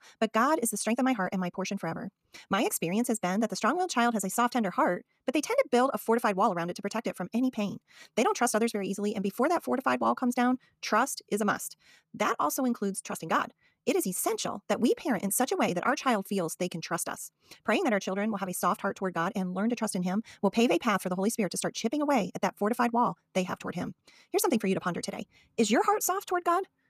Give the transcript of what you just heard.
but God is the strength of my heart and my portion forever. My experience has been that the strong willed child has a soft, tender heart, but they tend to build a fortified wall around it to protect it from any pain. They don't trust others very easily, and before that fortified wall comes down, trust is a must. That also includes trusting God. It is essential that we parent in such a way that our child feels they can trust us. Praying that our children will have a soft heart toward God and learn to trust in Him will pave a path for the Holy Spirit to start chipping away at that fortified wall they have toward Him. Here's something for you to ponder today. Is your heart soft toward God?